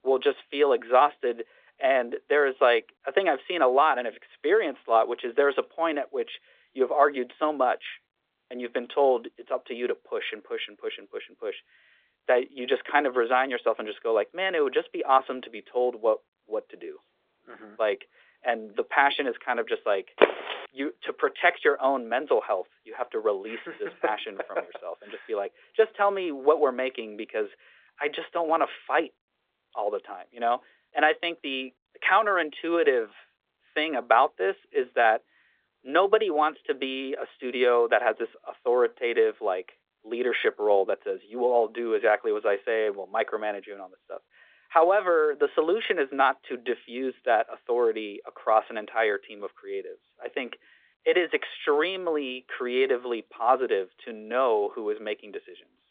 will just feel exhausted and there is like a thing i've seen a lot and i've experienced a lot which is there's a point at which you have argued so much and you've been told it's up to you to push and push and push and push and push that you just kind of resign yourself and just go like man it would just be awesome to be told what what to do mm-hmm. like and the passion is kind of just like you to protect your own mental health you have to release this passion from yourself and just be like just tell me what we're making because i just don't want to fight all the time you know and i think the counterintuitive thing about this is that nobody wants to be a studio that has this authoritative like Leadership role that says you will all do exactly as I say. We'll micromanage you and all that stuff. However, the solution is not to diffuse that authority across an entire team of creatives. I think it is extremely creatively positive to know who is making decisions.